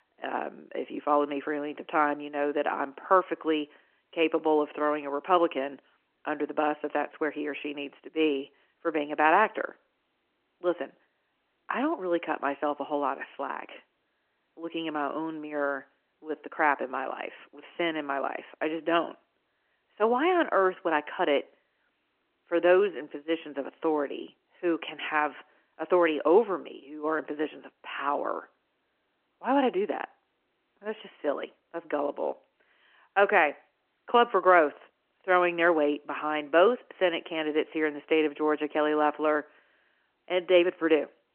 Um, if you followed me for any length of time, you know that I'm perfectly capable of throwing a Republican under the bus if that's where he or she needs to be for being a bad actor. Listen, I don't really cut myself a whole lot of slack looking in my own mirror with the crap in my life, with sin in my life. I just don't. So, why on earth would I cut it for those in positions of authority who can have authority over me, who are in positions of power? Why would I do that? That's just silly. That's gullible. Okay. Club for Growth throwing their weight behind both Senate candidates here in the state of Georgia, Kelly Loeffler and David Perdue.